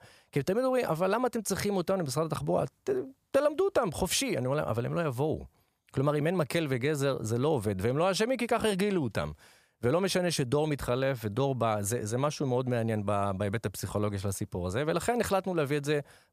כי הם תמיד אומרים, אבל למה אתם צריכים אותנו במשרד התחבורה? תלמדו אותם, חופשי, אני אומר להם, אבל הם לא יבואו. כלומר, אם אין מקל וגזר זה לא עובד, והם לא אשמים כי ככה הרגילו אותם. ולא משנה שדור מתחלף ודור בא, זה, זה משהו מאוד מעניין בהיבט הפסיכולוגי של הסיפור הזה, ולכן החלטנו להביא את זה